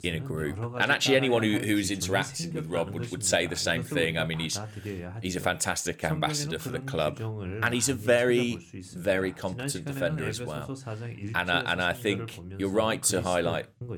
in a group and actually anyone who who's interacted with Rob would, would say the same thing I mean he's he's a fantastic ambassador for the club and he's a very very competent defender as well and uh, and I think you're right to highlight